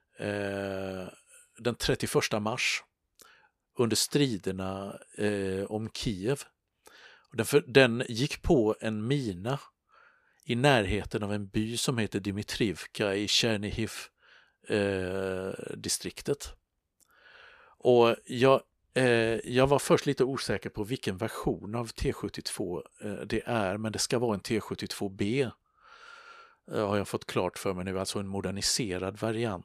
Eh, den 31 mars. Under striderna eh, om Kiev. Den, för, den gick på en mina i närheten av en by som heter Dimitrivka i Tjernihiv-distriktet. Eh, och jag, eh, jag var först lite osäker på vilken version av T72 eh, det är, men det ska vara en T72B. Eh, har jag fått klart för mig nu, alltså en moderniserad